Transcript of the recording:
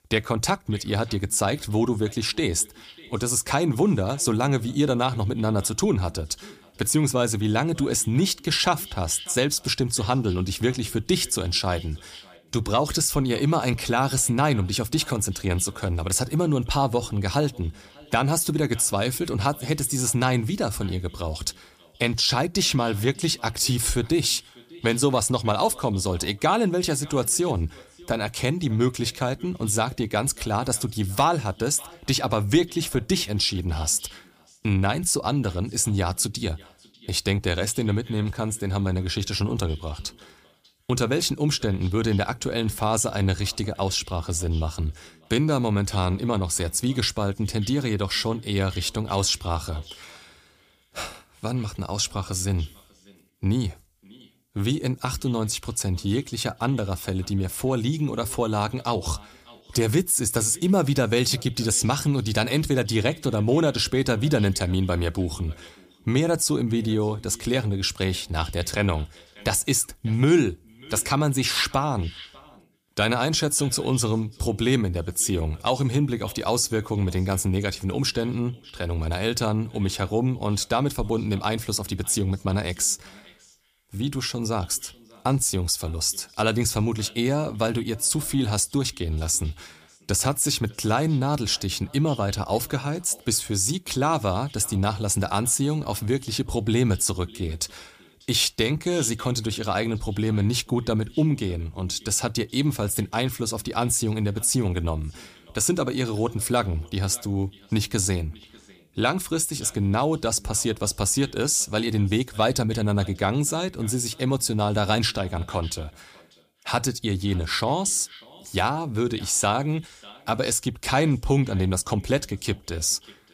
Der Kontakt mit ihr hat dir gezeigt, wo du wirklich stehst, und das ist kein Wunder, solange wie ihr danach noch miteinander zu tun hattet, beziehungsweise wie lange du es nicht geschafft hast, selbstbestimmt zu handeln und dich wirklich für dich zu entscheiden. Du brauchtest von ihr immer ein klares Nein, um dich auf dich konzentrieren zu können, aber das hat immer nur ein paar Wochen gehalten. Dann hast du wieder gezweifelt und hättest dieses Nein wieder von ihr gebraucht. Entscheid dich mal wirklich aktiv für dich. Wenn sowas nochmal aufkommen sollte, egal in welcher Situation, dann erkenn die Möglichkeiten und sag dir ganz klar, dass du die Wahl hattest, dich aber wirklich für dich entschieden hast. Ein Nein zu anderen ist ein Ja zu dir. Ich denke, der Rest, den du mitnehmen kannst, den haben wir in der Geschichte schon untergebracht. Unter welchen Umständen würde in der aktuellen Phase eine richtige Aussprache Sinn machen? Bin da momentan immer noch sehr zwiegespalten, tendiere jedoch schon eher Richtung Aussprache. Wann macht eine Aussprache Sinn? Nie. Wie in 98% jeglicher anderer Fälle, die mir vorliegen oder vorlagen, auch. Der Witz ist, dass es immer wieder welche gibt, die das machen und die dann entweder direkt oder Monate später wieder einen Termin bei mir buchen. Mehr dazu im Video, das klärende Gespräch nach der Trennung. Das ist Müll. Das kann man sich sparen. Deine Einschätzung zu unserem Problem in der Beziehung, auch im Hinblick auf die Auswirkungen mit den ganzen negativen Umständen, Trennung meiner Eltern, um mich herum und damit verbunden dem Einfluss auf die Beziehung mit meiner Ex. Wie du schon sagst, Anziehungsverlust. Allerdings vermutlich eher, weil du ihr zu viel hast durchgehen lassen. Das hat sich mit kleinen Nadelstichen immer weiter aufgeheizt, bis für sie klar war, dass die nachlassende Anziehung auf wirkliche Probleme zurückgeht. Ich denke, sie konnte durch ihre eigenen Probleme nicht gut damit umgehen und das hat ihr ebenfalls den Einfluss auf die Anziehung in der Beziehung genommen. Das sind aber ihre roten Flaggen, die hast du nicht gesehen. Langfristig ist genau das passiert, was passiert ist, weil ihr den Weg weiter miteinander gegangen seid und sie sich emotional da reinsteigern konnte. Hattet ihr jene Chance? Ja, würde ich sagen, aber es gibt keinen Punkt, an dem das komplett gekippt ist.